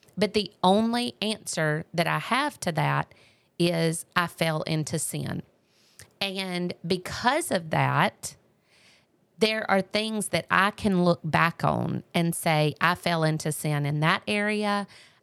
but the only answer that I have to that is I fell into sin. And because of that, there are things that I can look back on and say, I fell into sin in that area.